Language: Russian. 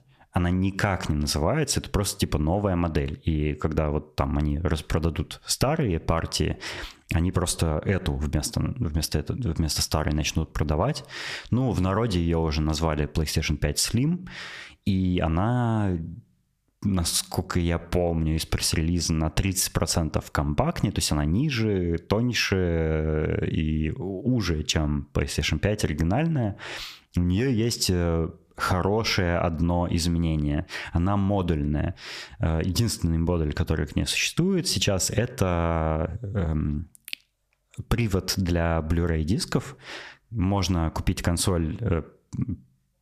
она никак не называется, это просто типа новая модель. И когда вот там они распродадут старые партии, они просто эту вместо, вместо, эту, вместо старой начнут продавать. Ну, в народе ее уже назвали PlayStation 5 Slim, и она, насколько я помню, из пресс-релиза на 30% компактнее, то есть она ниже, тоньше и уже, чем PlayStation 5 оригинальная. У нее есть хорошее одно изменение. Она модульная. Единственный модуль, который к ней существует сейчас, это эм, привод для Blu-ray дисков. Можно купить консоль э,